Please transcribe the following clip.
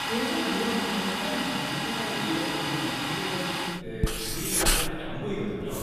계속 미러미러를 했다는 거죠. 그러니까 밑에서는 위에가 보이지만 밑, 위에서는 그 위에서는 아래쪽이 안 보이거든요.